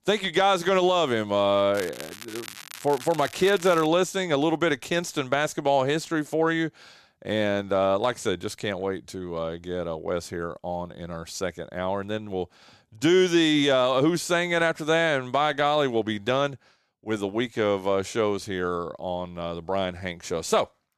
think you guys are going to love him. Uh, for For my kids that are listening, a little bit of Kinston basketball history for you. And uh, like I said, just can't wait to uh, get uh, Wes here on in our second hour. And then we'll do the uh, Who's saying It after that. And by golly, we'll be done with a week of uh, shows here on uh, the Brian Hank show. So